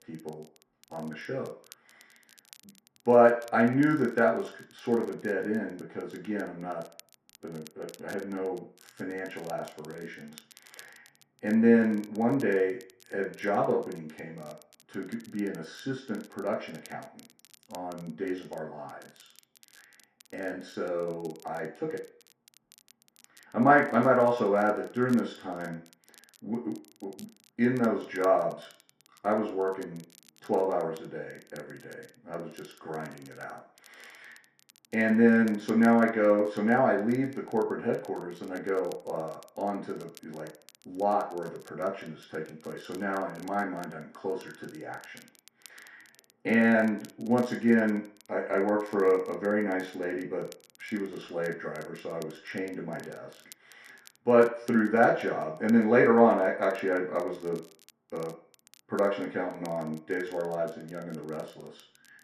people on the show. But I knew that that was sort of a dead end because, again, I'm not. I had no financial aspirations, and then one day a job opening came up to be an assistant production accountant on Days of Our Lives, and so I took it. I might I might also add that during this time, in those jobs, I was working twelve hours a day every day. I was just grinding it out and then so now i go so now i leave the corporate headquarters and i go uh, on to the like lot where the production is taking place so now in my mind i'm closer to the action and once again i, I worked for a, a very nice lady but she was a slave driver so i was chained to my desk but through that job and then later on i actually i, I was the uh, production accountant on days of our lives and young and the restless